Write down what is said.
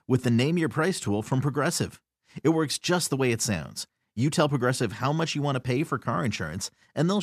with the name your price tool from Progressive. It works just the way it sounds. You tell Progressive how much you want to pay for car insurance, and